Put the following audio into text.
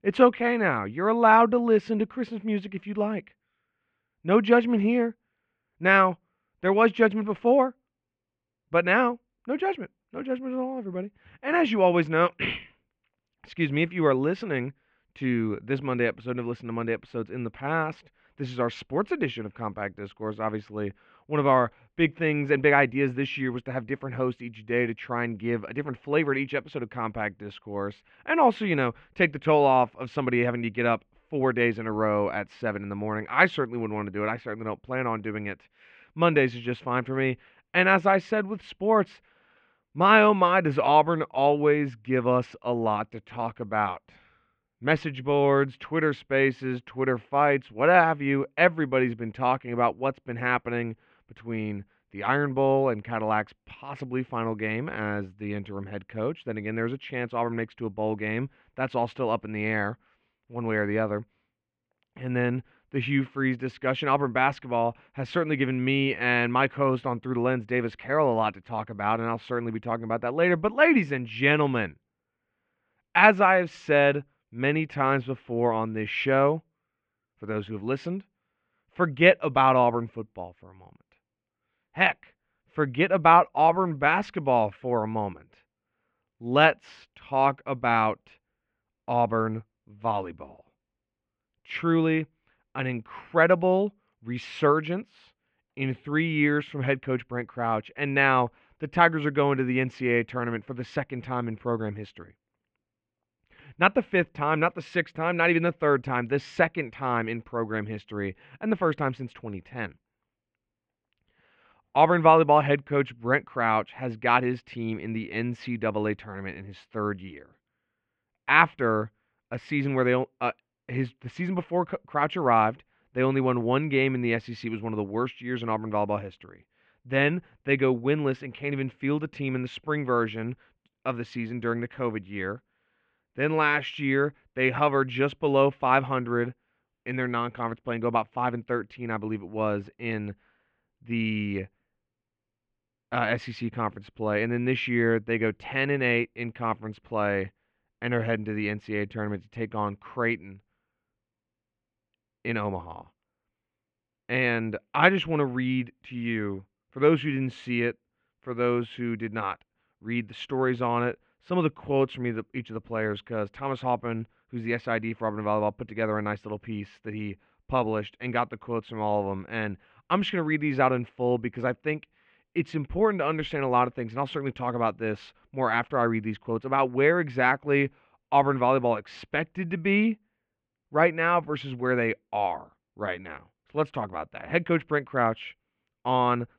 It's okay now. You're allowed to listen to Christmas music if you'd like. No judgment here. Now, there was judgment before, but now, no judgment. No judgment at all, everybody. And as you always know, excuse me, if you are listening to this Monday episode and have listened to Monday episodes in the past, this is our sports edition of Compact Discourse. Obviously, one of our big things and big ideas this year was to have different hosts each day to try and give a different flavor to each episode of Compact Discourse. And also, you know, take the toll off of somebody having to get up four days in a row at seven in the morning. I certainly wouldn't want to do it. I certainly don't plan on doing it. Mondays is just fine for me. And as I said with sports, My oh my does Auburn always give us a lot to talk about. Message boards, Twitter spaces, Twitter fights, what have you. Everybody's been talking about what's been happening between the Iron Bowl and Cadillac's possibly final game as the interim head coach. Then again, there's a chance Auburn makes to a bowl game. That's all still up in the air, one way or the other. And then the Hugh Freeze discussion. Auburn basketball has certainly given me and my co host on Through the Lens, Davis Carroll, a lot to talk about, and I'll certainly be talking about that later. But, ladies and gentlemen, as I have said many times before on this show, for those who have listened, forget about Auburn football for a moment. Heck, forget about Auburn basketball for a moment. Let's talk about Auburn volleyball. Truly, an incredible resurgence in 3 years from head coach Brent Crouch and now the Tigers are going to the NCAA tournament for the second time in program history not the 5th time not the 6th time not even the 3rd time the second time in program history and the first time since 2010 Auburn volleyball head coach Brent Crouch has got his team in the NCAA tournament in his 3rd year after a season where they uh, his, the season before Crouch arrived, they only won one game in the SEC. It Was one of the worst years in Auburn volleyball history. Then they go winless and can't even field a team in the spring version of the season during the COVID year. Then last year they hovered just below 500 in their non-conference play and go about five and thirteen, I believe it was in the uh, SEC conference play. And then this year they go ten and eight in conference play and are heading to the NCAA tournament to take on Creighton. In Omaha. And I just want to read to you, for those who didn't see it, for those who did not read the stories on it, some of the quotes from each of the players, because Thomas Hoppen, who's the SID for Auburn Volleyball, put together a nice little piece that he published and got the quotes from all of them. And I'm just going to read these out in full because I think it's important to understand a lot of things. And I'll certainly talk about this more after I read these quotes about where exactly Auburn Volleyball expected to be. Right now versus where they are right now. So let's talk about that. Head coach Brent Crouch on